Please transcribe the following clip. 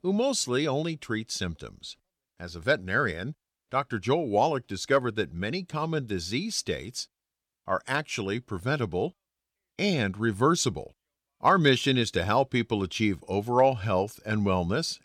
who mostly only treat symptoms. As a veterinarian, Dr. Joel Wallach discovered that many common disease states are actually preventable and reversible our mission is to help people achieve overall health and wellness